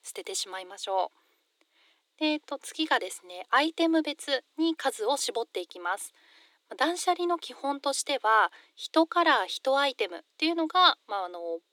捨ててしまいましょう。で、と次がですね、アイテム別に数を絞っていきます。断捨離の基本としては人から人アイテムっていうのが、まあ、あの